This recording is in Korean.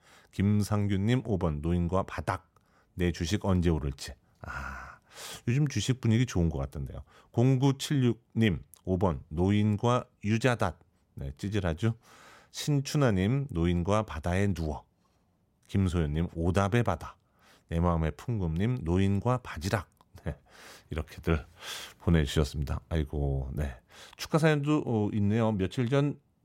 김상균님, 5번, 노인과 바닥. 내 주식 언제 오를지. 아, 요즘 주식 분위기 좋은 것 같던데요. 0976님, 5번, 노인과 유자닷. 네, 찌질하죠? 신춘아님, 노인과 바다에 누워. 김소연님, 오답의 바다. 내 마음의 풍금님, 노인과 바지락. 이렇게들 보내 주셨습니다. 아이고, 네. 축하 사연도 있네요. 며칠 전